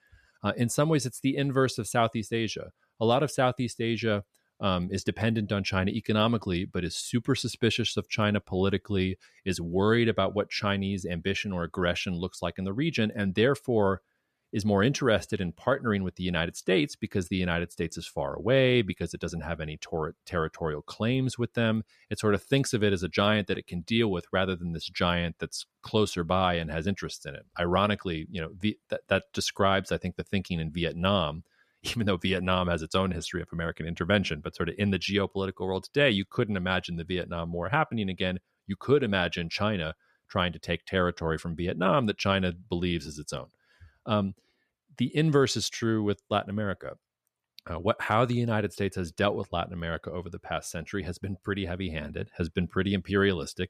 Uh, in some ways, it's the inverse of southeast asia. a lot of southeast asia, um, is dependent on China economically, but is super suspicious of China politically, is worried about what Chinese ambition or aggression looks like in the region, and therefore is more interested in partnering with the United States because the United States is far away because it doesn't have any tor- territorial claims with them. It sort of thinks of it as a giant that it can deal with rather than this giant that's closer by and has interest in it. Ironically, you know the, that, that describes, I think, the thinking in Vietnam. Even though Vietnam has its own history of American intervention, but sort of in the geopolitical world today, you couldn't imagine the Vietnam War happening again. You could imagine China trying to take territory from Vietnam that China believes is its own. Um, the inverse is true with Latin America. Uh, what how the United States has dealt with Latin America over the past century has been pretty heavy handed, has been pretty